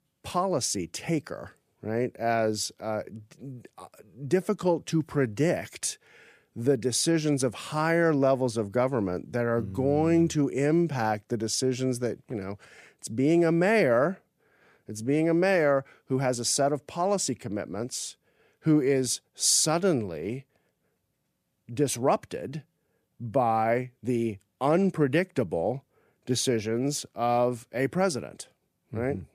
policy taker right as uh, d- difficult to predict the decisions of higher levels of government that are mm. going to impact the decisions that you know it's being a mayor it's being a mayor who has a set of policy commitments who is suddenly disrupted by the unpredictable decisions of a president right